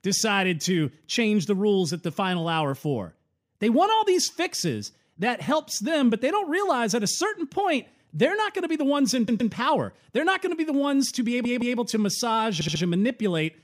decided to change the rules at the final hour. For they want all these fixes that helps them, but they don't realize at a certain point they're not going to be the ones in power. They're not going to be the ones to be able to massage and manipulate